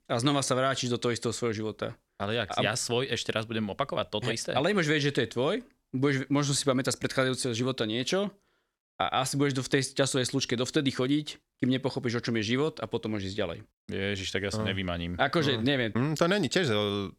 a znova sa vráčiš do toho istého svojho života. Ale jak, a- ja svoj ešte raz budem opakovať toto isté? Ale môžeš vedieť, že to je tvoj, možno si pamätáš z predchádzajúceho života niečo a asi budeš v tej časovej slučke dovtedy chodiť, kým nepochopíš, o čom je život a potom môžeš ísť ďalej. Ježiš, tak ja uh. Akože, neviem. To není tiež,